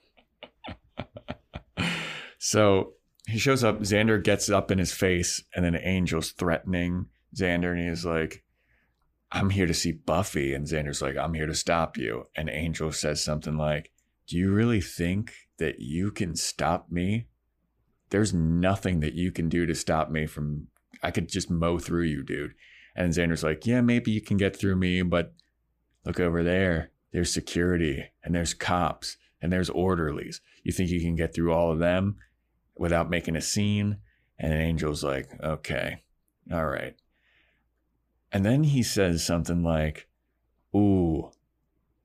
so he shows up. Xander gets up in his face, and then Angel's threatening Xander, and he's like, "I'm here to see Buffy," and Xander's like, "I'm here to stop you." And Angel says something like. Do you really think that you can stop me? There's nothing that you can do to stop me from. I could just mow through you, dude. And Xander's like, Yeah, maybe you can get through me, but look over there. There's security and there's cops and there's orderlies. You think you can get through all of them without making a scene? And Angel's like, Okay, all right. And then he says something like, Ooh,